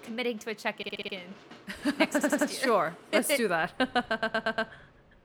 committing to a check in next year. sure, let's do that.